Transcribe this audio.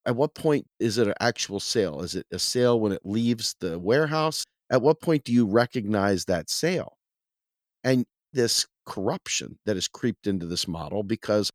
At what point is it an actual sale? Is it a sale when it leaves the warehouse? At what point do you recognize that sale? And this corruption that has creeped into this model because